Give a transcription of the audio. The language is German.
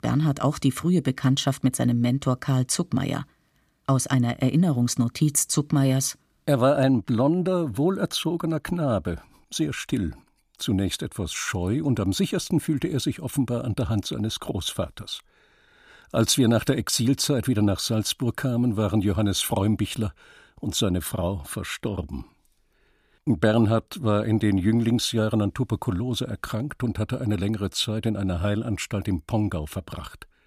Bernhard auch die frühe Bekanntschaft mit seinem Mentor Karl Zuckmeier. Aus einer Erinnerungsnotiz Zuckmeiers: Er war ein blonder, wohlerzogener Knabe, sehr still. Zunächst etwas scheu und am sichersten fühlte er sich offenbar an der Hand seines Großvaters. Als wir nach der Exilzeit wieder nach Salzburg kamen, waren Johannes Freumbichler und seine Frau verstorben. Bernhard war in den Jünglingsjahren an Tuberkulose erkrankt und hatte eine längere Zeit in einer Heilanstalt im Pongau verbracht.